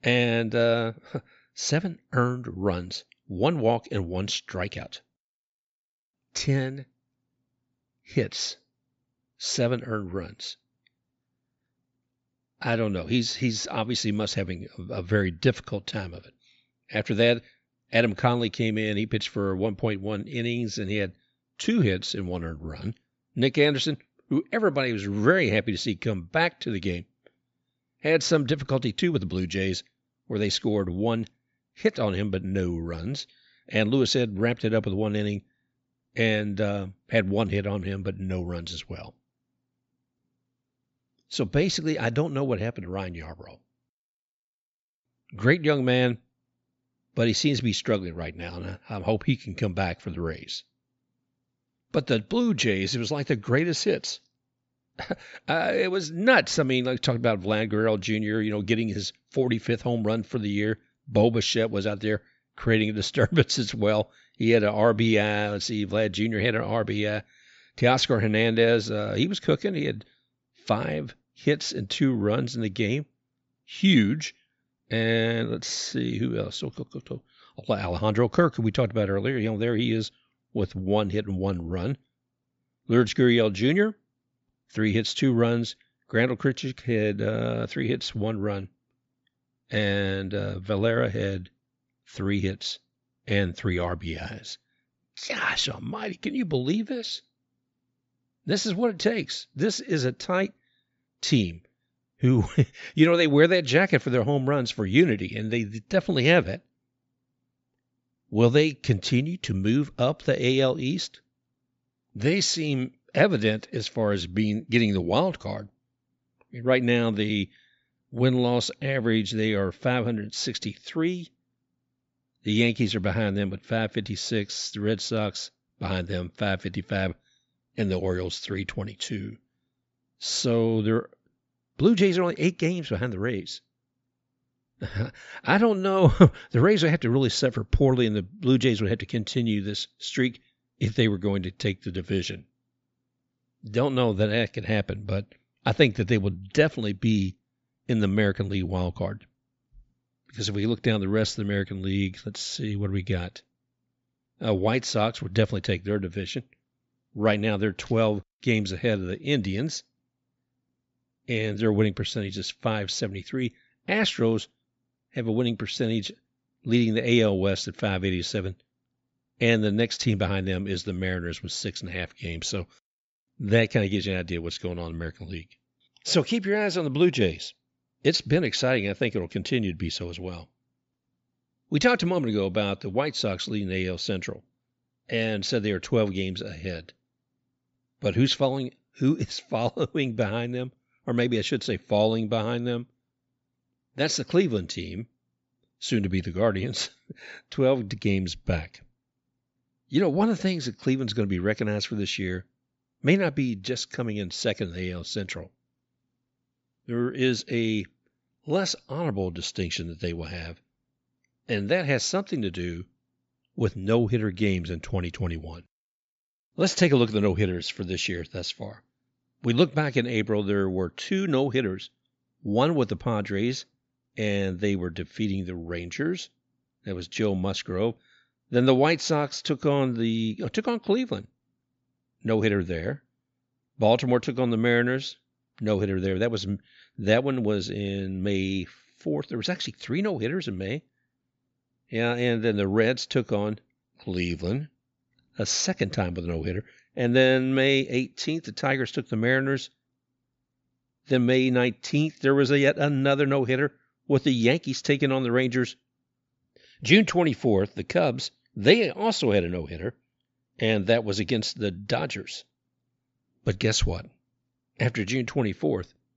and uh seven earned runs, one walk, and one strikeout. 10 hits, seven earned runs. I don't know. He's he's obviously must having a, a very difficult time of it. After that, Adam Conley came in. He pitched for 1.1 innings, and he had two hits and one earned run. Nick Anderson, who everybody was very happy to see come back to the game, had some difficulty, too, with the Blue Jays, where they scored one hit on him but no runs. And Lewis had wrapped it up with one inning and uh, had one hit on him but no runs as well. So basically, I don't know what happened to Ryan Yarbrough. Great young man, but he seems to be struggling right now, and I hope he can come back for the race. But the Blue Jays—it was like the greatest hits. uh, it was nuts. I mean, like talking about Vlad Guerrero Jr., you know, getting his 45th home run for the year. Bobashev was out there creating a disturbance as well. He had an RBI. Let's see, Vlad Jr. had an RBI. Teoscar Hernandez—he uh, he was cooking. He had. Five hits and two runs in the game. Huge. And let's see who else. Alejandro Kirk, who we talked about earlier. You know, there he is with one hit and one run. Lourdes Gurriel Jr., three hits, two runs. Grandal Kritchik had uh, three hits, one run. And uh, Valera had three hits and three RBIs. Gosh almighty, can you believe this? this is what it takes. this is a tight team who, you know, they wear that jacket for their home runs for unity, and they definitely have it. will they continue to move up the a.l. east? they seem evident as far as being getting the wild card. right now, the win-loss average, they are 563. the yankees are behind them, but 556, the red sox, behind them, 555. And the orioles three twenty two so the Blue Jays are only eight games behind the Rays. I don't know the Rays would have to really suffer poorly, and the Blue Jays would have to continue this streak if they were going to take the division. Don't know that that can happen, but I think that they will definitely be in the American League wild card because if we look down the rest of the American League, let's see what do we got. Uh, White Sox would definitely take their division. Right now, they're 12 games ahead of the Indians, and their winning percentage is 573. Astros have a winning percentage, leading the AL West at 587. And the next team behind them is the Mariners with six and a half games. So that kind of gives you an idea of what's going on in the American League. So keep your eyes on the Blue Jays. It's been exciting. I think it'll continue to be so as well. We talked a moment ago about the White Sox leading the AL Central and said they are 12 games ahead but who's following who is following behind them or maybe i should say falling behind them that's the cleveland team soon to be the guardians 12 games back you know one of the things that cleveland's going to be recognized for this year may not be just coming in second in the al central there is a less honorable distinction that they will have and that has something to do with no-hitter games in 2021 Let's take a look at the no-hitters for this year thus far. We look back in April there were two no-hitters, one with the Padres and they were defeating the Rangers. That was Joe Musgrove. Then the White Sox took on the took on Cleveland. No-hitter there. Baltimore took on the Mariners, no-hitter there. That was that one was in May 4th. There was actually three no-hitters in May. Yeah, and then the Reds took on Cleveland. A second time with a no hitter. And then May 18th, the Tigers took the Mariners. Then May 19th, there was a, yet another no hitter with the Yankees taking on the Rangers. June 24th, the Cubs, they also had a no hitter, and that was against the Dodgers. But guess what? After June 24th,